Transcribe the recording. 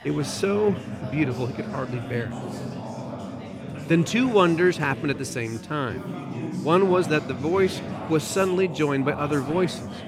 It was so beautiful, he could hardly bear it. Then two wonders happened at the same time. One was that the voice was suddenly joined by other voices,